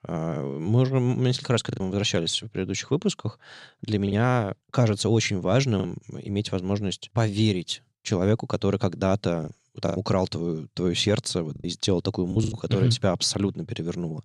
Мы уже несколько раз к этому возвращались в предыдущих выпусках. Для меня кажется очень важным иметь возможность поверить человеку, который когда-то там украл твое твое сердце и сделал такую музыку, которая тебя абсолютно перевернула.